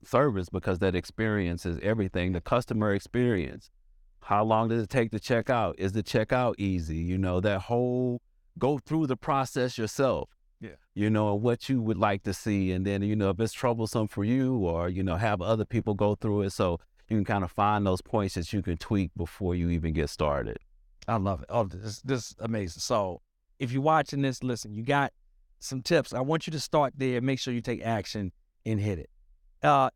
service because that experience is everything, the customer experience. How long does it take to check out? Is the checkout easy? You know, that whole go through the process yourself. Yeah. You know, what you would like to see. And then, you know, if it's troublesome for you or, you know, have other people go through it so you can kind of find those points that you can tweak before you even get started. I love it. Oh, this this is amazing. So if you're watching this, listen, you got some tips. I want you to start there. Make sure you take action and hit it. Uh